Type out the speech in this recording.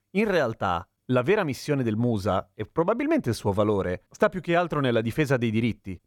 in realtà la vera missione del Musa, e probabilmente il suo valore, sta più che altro nella difesa dei diritti.